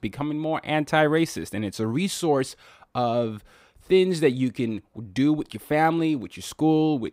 becoming more anti-racist and it's a resource of things that you can do with your family, with your school,